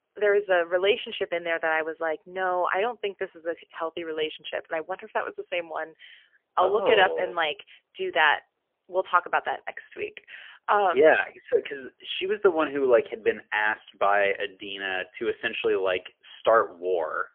there is a relationship in there that I was like, "No, I don't think this is a healthy relationship." And I wonder if that was the same one. I'll oh. look it up and like do that. We'll talk about that next week. Um, yeah, so, cuz she was the one who like had been asked by Adina to essentially like start war